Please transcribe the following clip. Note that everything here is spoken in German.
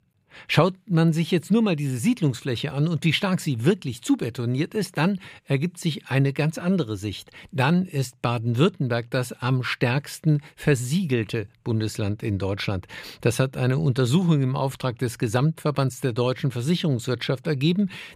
Schaut man sich jetzt nur mal diese Siedlungsfläche an und wie stark sie wirklich zubetoniert ist, dann ergibt sich eine ganz andere Sicht. Dann ist Baden Württemberg das am stärksten versiegelte Bundesland in Deutschland. Das hat eine Untersuchung im Auftrag des Gesamtverbands der deutschen Versicherungswirtschaft ergeben,